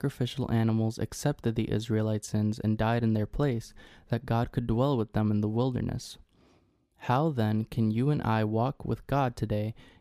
animals accepted the Israelite sins and died in their place that God could dwell with them in the wilderness. How then can you and I walk with God today,